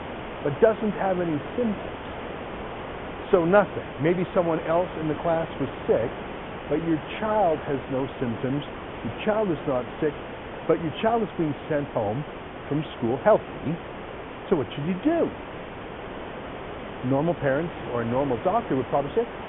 but doesn't have any symptoms so nothing maybe someone else in the class was sick but your child has no symptoms your child is not sick but your child is been sent home from school healthy so what should you do Normal parents or a normal doctor would probably say,